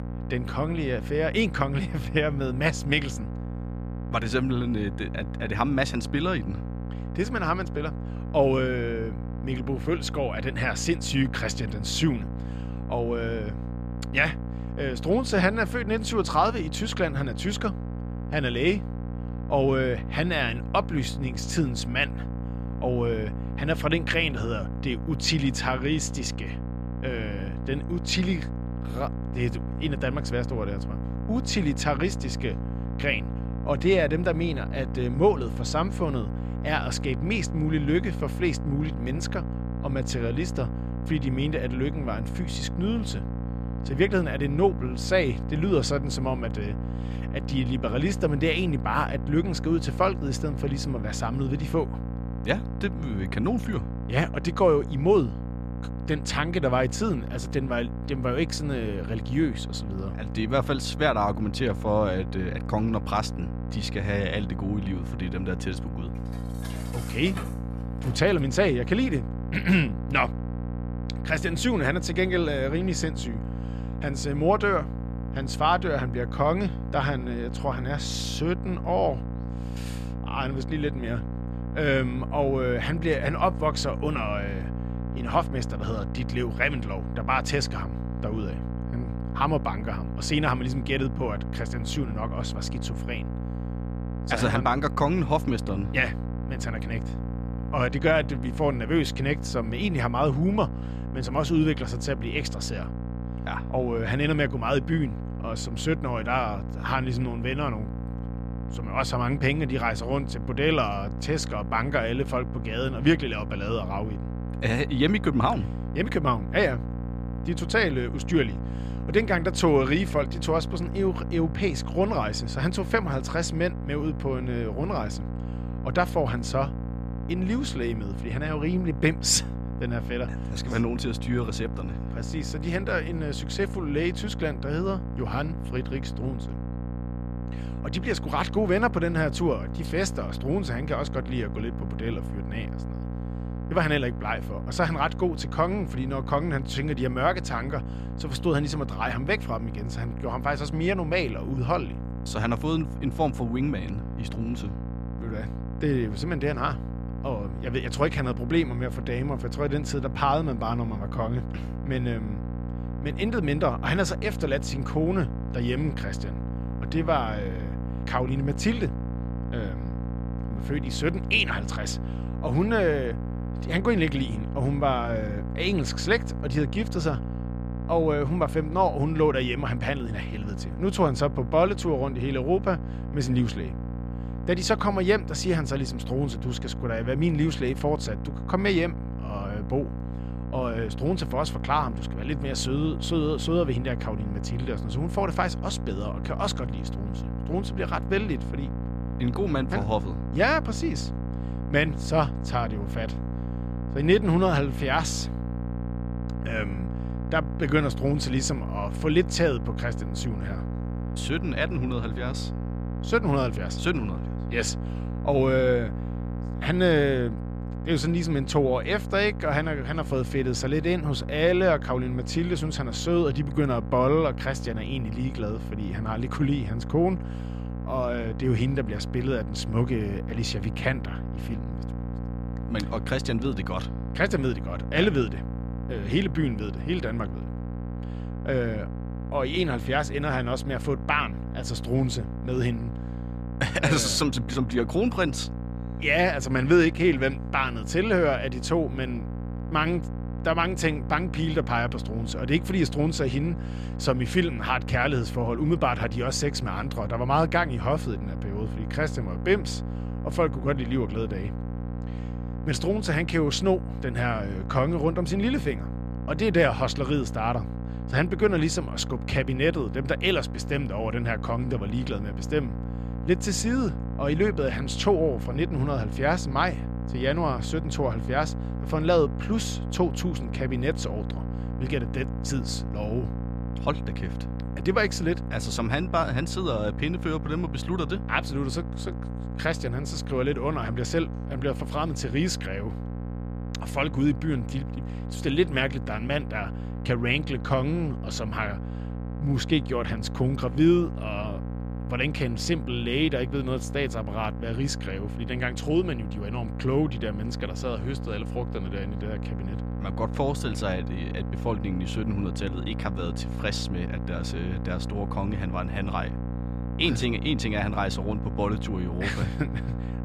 den kongelige affære. En kongelig affære med Mads Mikkelsen. Var det simpelthen... Er det ham, Mads, han spiller i den? Det er simpelthen ham, han spiller. Og øh, Mikkel Bo Følsgaard er den her sindssyge Christian den 7. Og øh, ja, Strunse, han er født 1937 i Tyskland. Han er tysker, han er læge, og øh, han er en oplysningstidens mand. Og øh, han er fra den gren, der hedder det utilitaristiske. Øh, den utili, Det er en af Danmarks værste ord, det her, tror jeg. Utilitaristiske gren. Og det er dem, der mener, at øh, målet for samfundet er at skabe mest mulig lykke for flest muligt mennesker og materialister, fordi de mente, at lykken var en fysisk nydelse. Så i virkeligheden er det en nobel sag. Det lyder sådan som om, at, at de er liberalister, men det er egentlig bare, at lykken skal ud til folket, i stedet for ligesom at være samlet ved de få. Ja, det er nogen kanonfyr. Ja, og det går jo imod den tanke, der var i tiden. Altså, den var, den var jo ikke sådan uh, religiøs og så videre. Ja, det er i hvert fald svært at argumentere for, at, uh, at kongen og præsten, de skal have alt det gode i livet, fordi det er dem, der er tættest på Gud. Okay. Du taler min sag, jeg kan lide det. Nå. Christian 7., han er til gengæld øh, rimelig sindssyg. Hans øh, mor dør, hans far dør, han bliver konge, da han øh, jeg tror han er 17 år. Nej, han vist lige lidt mere. Øhm, og øh, han bliver han opvokser under øh, en hofmester, der hedder dit Leve der bare tæsker ham af. Han hammer banker ham, og senere har man ligesom gættet på at Christian 7. nok også var skizofren. Altså han, han banker kongen hofmesteren. Ja. Mens han er knægt Og det gør, at vi får en nervøs knægt Som egentlig har meget humor Men som også udvikler sig til at blive ekstra sær ja. Og øh, han ender med at gå meget i byen Og som 17-årig, der har han ligesom nogle venner og nogle, Som også har mange penge og de rejser rundt til bordeller og tæsker Og banker og alle folk på gaden Og virkelig laver ballade og rave i den Hjemme i København? Hjemme i København, ja ja De er totalt øh, ustyrlige Og dengang der tog rige folk De tog også på sådan en europæisk rundrejse Så han tog 55 mænd med ud på en øh, rundrejse og der får han så en livslæge med, fordi han er jo rimelig bems den her fætter. Der skal være nogen til at styre recepterne. Præcis. Så de henter en succesfuld læge i Tyskland, der hedder Johann Friedrich Strunse. Og de bliver sgu ret gode venner på den her tur, og de fester, og Strunse, han kan også godt lide at gå lidt på bordel og fyre den af og sådan noget. Det var han heller ikke bleg for. Og så er han ret god til kongen, fordi når kongen han tænker de her mørke tanker, så forstod han ligesom at dreje ham væk fra dem igen, så han gjorde ham faktisk også mere normal og udholdelig. Så han har fået en, form for wingman i Strunse. Ved det er jo simpelthen det, han har. Og jeg, ved, jeg tror ikke, han havde problemer med at få damer, for jeg tror, at i den tid, der pegede man bare, når man var konge. Men, øhm, men intet mindre. Og han har så efterladt sin kone derhjemme, Christian. Og det var øh, Karoline Mathilde. Øhm, hun var født i 1751. Og hun... Øh, han kunne egentlig ikke lide hende. Og hun var øh, engelsk slægt, og de havde giftet sig. Og øh, hun var 15 år, og hun lå derhjemme, og han behandlede hende af helvede til. Nu tog han så på bolletur rundt i hele Europa med sin livslæge. Da de så kommer hjem, der siger han så ligesom så du skal sgu da være min livslæge fortsat. Du kan komme med hjem og øh, bo. Og øh, Strunse får også forklare ham, du skal være lidt mere sød, søde, sødere søde ved hende der, Karoline Mathilde. Og sådan. Så hun får det faktisk også bedre, og kan også godt lide Strunse. bliver ret vældig, fordi... En god mand for ja. hoffet. Ja, præcis. Men så tager det jo fat. Så i 1970, øhm, der begynder Strunse ligesom at få lidt taget på Christian 7. her. 17, 1870. 1770. 1770. Yes. Og øh, han, øh, det er jo sådan ligesom en to år efter, ikke, og han har, han har fået fedtet sig lidt ind hos alle, og Karoline Mathilde synes, han er sød, og de begynder at bolle, og Christian er egentlig ligeglad, fordi han har aldrig kunne lide hans kone. Og øh, det er jo hende, der bliver spillet af den smukke Alicia Vikander i filmen, hvis du kan huske det. Men, og Christian ved det godt. Christian ved det godt. Alle ja. ved det. Øh, hele byen ved det. Hele Danmark ved det. Øh, og i 71 ender han også med at få et barn, altså strunse, med hende. altså, som, som, bliver kronprins? Ja, altså, man ved ikke helt, hvem barnet tilhører af de to, men mange, der er mange ting, mange pil, der peger på strunse. Og det er ikke, fordi at strunse er hende, som i filmen har et kærlighedsforhold. Umiddelbart har de også sex med andre. Der var meget gang i hoffet i den her periode, fordi Christian var bims, og folk kunne godt lide liv og glæde dage. Men Strunse, han kan jo sno den her konge rundt om sin lillefinger. Og det er der, hosleriet starter. Så han begynder ligesom at skubbe kabinettet, dem der ellers bestemte over den her konge, der var ligeglad med at bestemme, lidt til side. Og i løbet af hans to år fra 1970 maj til januar 1772, der får han lavet plus 2.000 kabinetsordre, hvilket er den tids lov. Hold da kæft. Ja, det var ikke så lidt. Altså som han bare, han sidder og pindefører på dem og beslutter det? Absolut, og så, så Christian han så skriver lidt under, han bliver selv, han bliver forfremmet til rigeskreve. Og folk ude i byen, de, de, de synes, det er lidt mærkeligt, at der er en mand, der kan rankle kongen, og som har måske gjort hans kone gravid, og hvordan kan en simpel læge, der ikke ved noget af et statsapparat, være rigsgreve? Fordi dengang troede man jo, de var enormt kloge, de der mennesker, der sad og høstede alle frugterne derinde i det der kabinet. Man kan godt forestille sig, at, at, befolkningen i 1700-tallet ikke har været tilfreds med, at deres, deres store konge, han var en hanrej. En ting, en, ting, er, at han rejser rundt på bolletur i Europa.